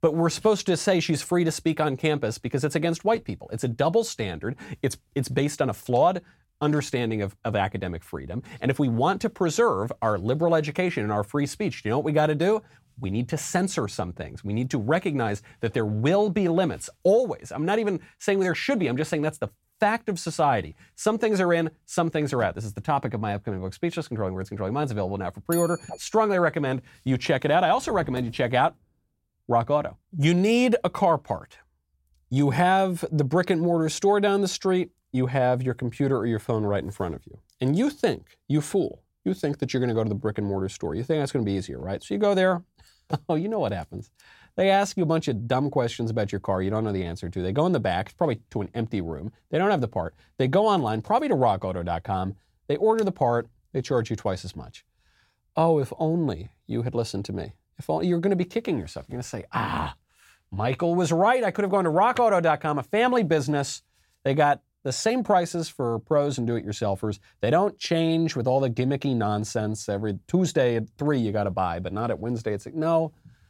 But we're supposed to say she's free to speak on campus because it's against white people. It's a double standard. It's it's based on a flawed understanding of, of academic freedom. And if we want to preserve our liberal education and our free speech, do you know what we gotta do? We need to censor some things. We need to recognize that there will be limits, always. I'm not even saying there should be. I'm just saying that's the fact of society. Some things are in, some things are out. This is the topic of my upcoming book, Speechless, controlling words, controlling minds, available now for pre-order. Strongly recommend you check it out. I also recommend you check out Rock Auto. You need a car part. You have the brick and mortar store down the street. You have your computer or your phone right in front of you. And you think, you fool, you think that you're gonna go to the brick and mortar store. You think that's gonna be easier, right? So you go there. Oh, you know what happens. They ask you a bunch of dumb questions about your car. You don't know the answer to. They go in the back, probably to an empty room. They don't have the part. They go online, probably to rockauto.com. They order the part. They charge you twice as much. Oh, if only you had listened to me. If only you're going to be kicking yourself. You're going to say, ah, Michael was right. I could have gone to rockauto.com, a family business. They got the same prices for pros and do-it-yourselfers. They don't change with all the gimmicky nonsense. Every Tuesday at three, you got to buy, but not at Wednesday. It's like, no,